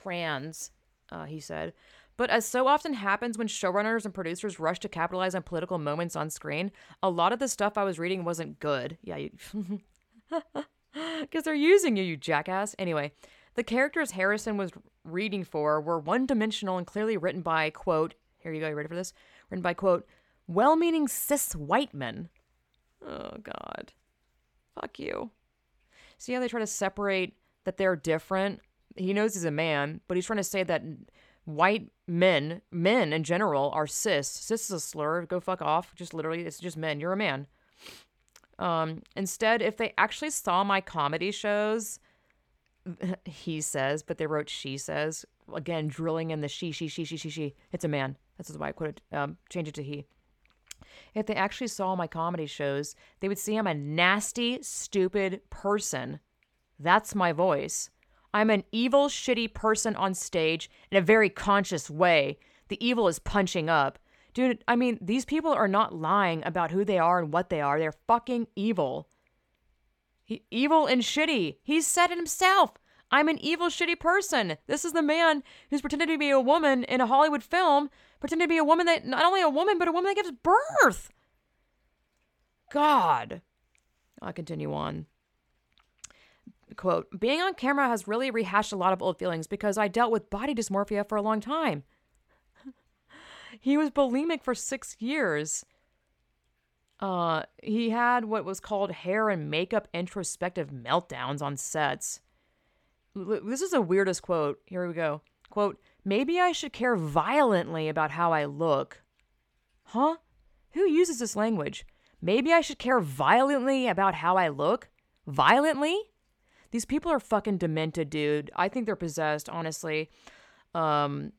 Uh, he said, but as so often happens when showrunners and producers rush to capitalize on political moments on screen, a lot of the stuff I was reading wasn't good. Yeah, because you- they're using you, you jackass. Anyway, the characters Harrison was reading for were one dimensional and clearly written by, quote, here you go, you ready for this? Written by, quote, well meaning cis white men. Oh, God. Fuck you. See so, yeah, how they try to separate that they're different? He knows he's a man, but he's trying to say that white men, men in general, are cis. Cis is a slur. Go fuck off. Just literally, it's just men. You're a man. Um, instead, if they actually saw my comedy shows, he says, but they wrote she says, again, drilling in the she, she, she, she, she, she. she. It's a man. That's why I put it, um, change it to he. If they actually saw my comedy shows, they would see I'm a nasty, stupid person. That's my voice. I'm an evil, shitty person on stage in a very conscious way. The evil is punching up. Dude, I mean, these people are not lying about who they are and what they are. They're fucking evil. He, evil and shitty. He said it himself. I'm an evil, shitty person. This is the man who's pretending to be a woman in a Hollywood film, pretending to be a woman that, not only a woman, but a woman that gives birth. God. I'll continue on. Quote, being on camera has really rehashed a lot of old feelings because I dealt with body dysmorphia for a long time. he was bulimic for six years. Uh, he had what was called hair and makeup introspective meltdowns on sets. L- this is the weirdest quote. Here we go. Quote, maybe I should care violently about how I look. Huh? Who uses this language? Maybe I should care violently about how I look? Violently? these people are fucking demented dude i think they're possessed honestly um,